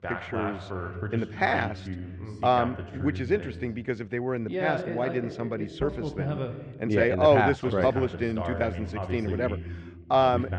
pictures in the past, um, which is interesting because if they were in the past, why didn't somebody surface them? And say, yeah, "Oh, past, this was right. published in 2016 or whatever." Um,